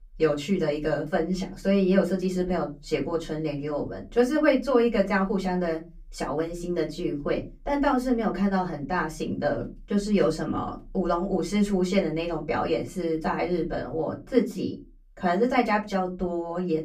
有趣的一个分享。所以也有设计师朋友写过春联给我们，就是会做一个这样互相的小温馨的聚会。但倒是没有看到很大型的，就是有什么舞龙舞狮出现的那种表演是在日本。我自己。可能是在家比较多，也